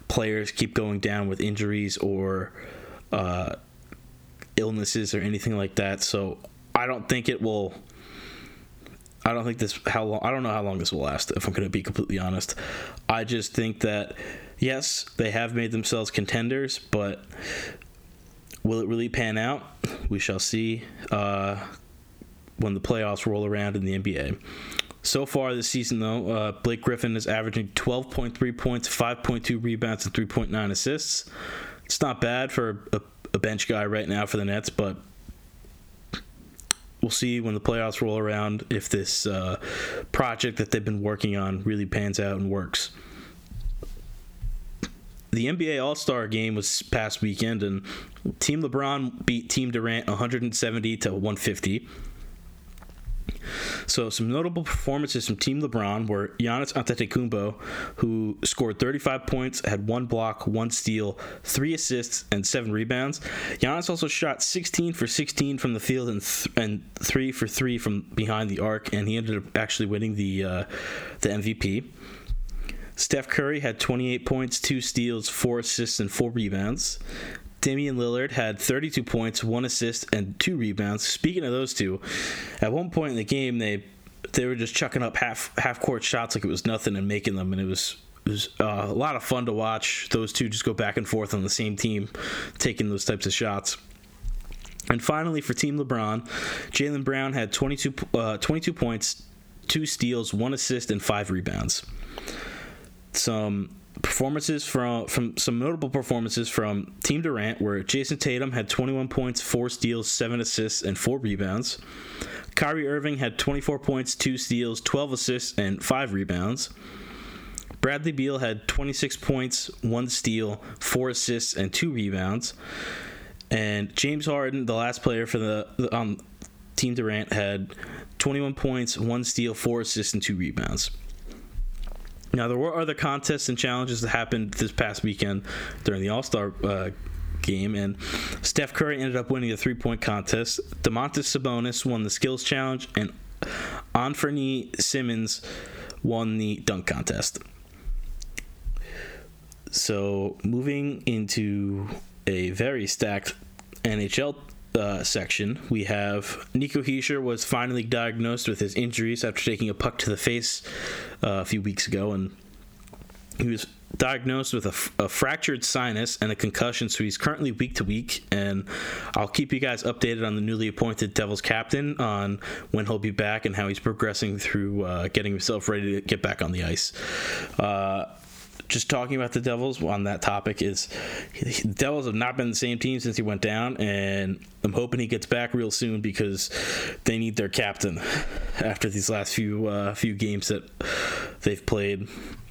players keep going down with injuries or uh, illnesses or anything like that. So I don't think it will i don't think this how long i don't know how long this will last if i'm going to be completely honest i just think that yes they have made themselves contenders but will it really pan out we shall see uh, when the playoffs roll around in the nba so far this season though uh, blake griffin is averaging 12.3 points 5.2 rebounds and 3.9 assists it's not bad for a, a bench guy right now for the nets but We'll see when the playoffs roll around if this uh, project that they've been working on really pans out and works. The NBA All Star game was past weekend, and Team LeBron beat Team Durant one hundred and seventy to one hundred and fifty. So some notable performances from Team LeBron were Giannis Antetokounmpo, who scored thirty five points, had one block, one steal, three assists, and seven rebounds. Giannis also shot sixteen for sixteen from the field th- and and. Three for three from behind the arc, and he ended up actually winning the uh, the MVP. Steph Curry had twenty eight points, two steals, four assists, and four rebounds. Damian Lillard had thirty two points, one assist, and two rebounds. Speaking of those two, at one point in the game, they they were just chucking up half half court shots like it was nothing and making them, and it was it was a lot of fun to watch those two just go back and forth on the same team taking those types of shots. And finally, for Team LeBron. Jalen Brown had 22, uh, 22 points, two steals, one assist, and five rebounds. Some performances from from some notable performances from Team Durant, where Jason Tatum had twenty-one points, four steals, seven assists, and four rebounds. Kyrie Irving had twenty-four points, two steals, twelve assists, and five rebounds. Bradley Beal had twenty-six points, one steal, four assists, and two rebounds. And James Harden, the last player for the on the, um, Team Durant had 21 points, one steal, four assists, and two rebounds. Now there were other contests and challenges that happened this past weekend during the All-Star uh, game, and Steph Curry ended up winning the three-point contest. Demontis Sabonis won the skills challenge, and Anfernee Simmons won the dunk contest. So moving into a very stacked NHL. Uh, section, we have Nico Heischer was finally diagnosed with his injuries after taking a puck to the face uh, a few weeks ago, and he was diagnosed with a, f- a fractured sinus and a concussion, so he's currently week-to-week, and I'll keep you guys updated on the newly appointed Devils captain on when he'll be back and how he's progressing through uh, getting himself ready to get back on the ice. Uh, just talking about the Devils on that topic is the Devils have not been the same team since he went down, and I'm hoping he gets back real soon because they need their captain after these last few uh, few games that they've played.